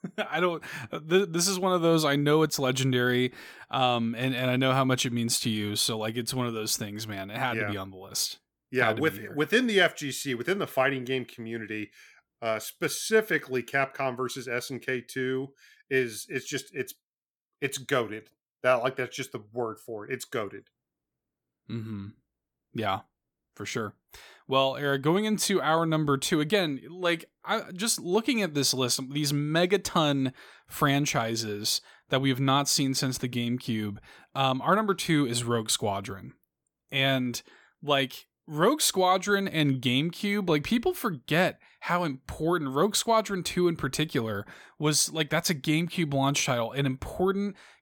I don't, this is one of those. I know it's legendary. Um, and, and I know how much it means to you. So like, it's one of those things, man, it had yeah. to be on the list. Yeah. With, within the FGC, within the fighting game community, uh, specifically Capcom versus S two is, it's just, it's, it's goaded. That like that's just the word for it. It's goaded. hmm Yeah, for sure. Well, Eric, going into our number two, again, like I just looking at this list, these megaton franchises that we have not seen since the GameCube, um, our number two is Rogue Squadron. And like Rogue Squadron and GameCube, like people forget how important Rogue Squadron 2 in particular was. Like, that's a GameCube launch title, an important